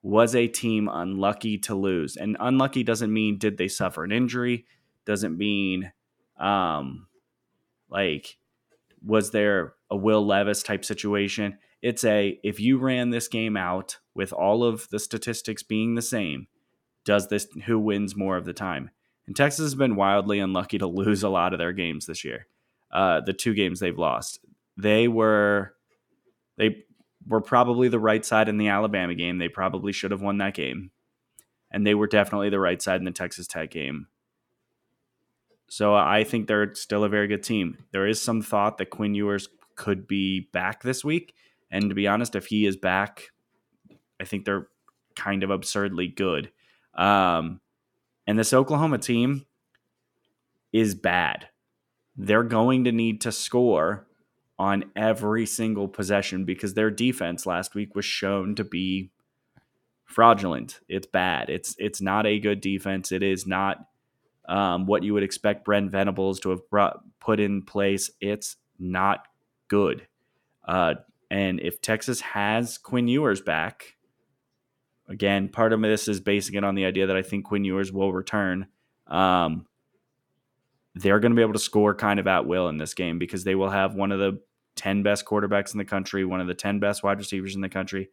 Was a team unlucky to lose? And unlucky doesn't mean did they suffer an injury, doesn't mean, um, like was there a Will Levis type situation? It's a if you ran this game out with all of the statistics being the same, does this who wins more of the time? And Texas has been wildly unlucky to lose a lot of their games this year. Uh, the two games they've lost, they were, they were probably the right side in the alabama game they probably should have won that game and they were definitely the right side in the texas tech game so i think they're still a very good team there is some thought that quinn ewers could be back this week and to be honest if he is back i think they're kind of absurdly good um, and this oklahoma team is bad they're going to need to score on every single possession, because their defense last week was shown to be fraudulent. It's bad. It's it's not a good defense. It is not um, what you would expect. Brent Venables to have brought, put in place. It's not good. Uh, and if Texas has Quinn Ewers back again, part of this is basing it on the idea that I think Quinn Ewers will return. Um, they're going to be able to score kind of at will in this game because they will have one of the 10 best quarterbacks in the country one of the 10 best wide receivers in the country